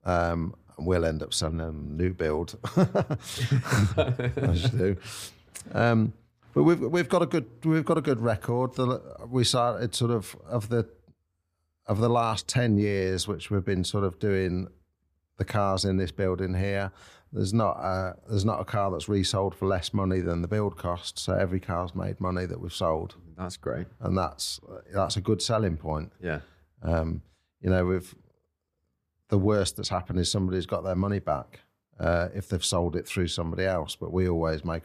we'll end up selling a new build. I do. um but we've we've got a good we've got a good record the, we started sort of of the of the last 10 years which we've been sort of doing the cars in this building here there's not a, there's not a car that's resold for less money than the build cost so every car's made money that we've sold that's great and that's that's a good selling point. Yeah. Um, you know we've the worst that's happened is somebody's got their money back uh, if they've sold it through somebody else. But we always